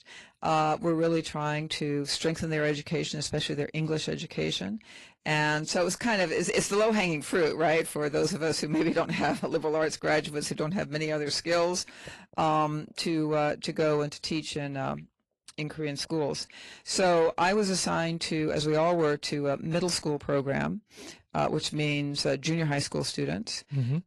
Uh, we're really trying to strengthen their education, especially their English education. And so it was kind of it's, it's the low hanging fruit, right, for those of us who maybe don't have liberal arts graduates who don't have many other skills um, to uh, to go and to teach in um, in Korean schools. So I was assigned to, as we all were, to a middle school program. Uh, which means uh, junior high school students. Mm-hmm.